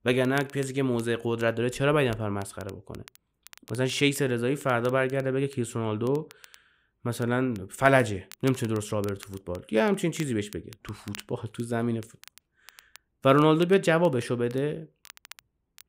وگرنه کسی که موضع قدرت داره چرا باید نفر مسخره بکنه مثلا شیس رضایی فردا برگرده بگه کیس رونالدو مثلا فلجه نمیشه درست بره تو فوتبال یه همچین چیزی بهش بگه تو فوتبال تو زمین فوتبال و رونالدو بیاد جوابشو بده